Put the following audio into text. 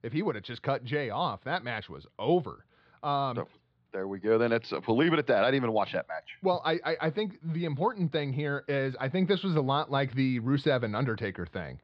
If he would have just cut Jay off, that match was over. Um, there we go. Then it's will uh, leave it at that. I didn't even watch that match. Well, I, I, I think the important thing here is I think this was a lot like the Rusev and Undertaker thing.